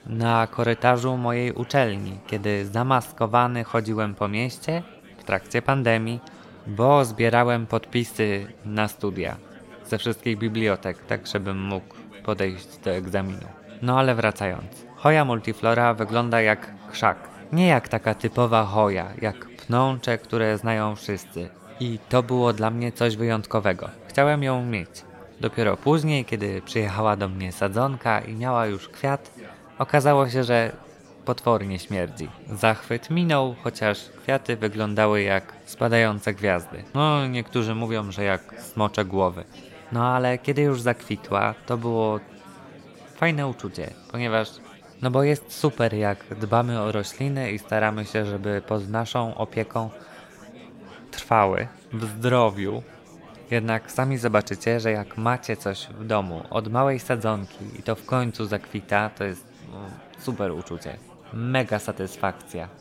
na korytarzu mojej uczelni, kiedy zamaskowany chodziłem po mieście w trakcie pandemii, bo zbierałem podpisy na studia ze wszystkich bibliotek, tak żebym mógł podejść do egzaminu. No ale wracając. Hoja multiflora wygląda jak krzak, nie jak taka typowa hoja, jak pnącze, które znają wszyscy. I to było dla mnie coś wyjątkowego. Chciałem ją mieć. Dopiero później, kiedy przyjechała do mnie sadzonka i miała już kwiat, okazało się, że potwornie śmierdzi. Zachwyt minął, chociaż kwiaty wyglądały jak spadające gwiazdy. No, niektórzy mówią, że jak smocze głowy. No, ale kiedy już zakwitła, to było fajne uczucie, ponieważ... No, bo jest super, jak dbamy o rośliny i staramy się, żeby pod naszą opieką trwały w zdrowiu. Jednak sami zobaczycie, że jak macie coś w domu od małej sadzonki i to w końcu zakwita, to jest no, super uczucie. Mega satysfakcja.